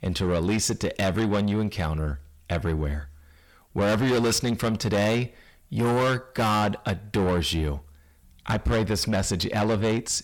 and to release it to everyone you encounter everywhere. Wherever you're listening from today, your God adores you. I pray this message elevates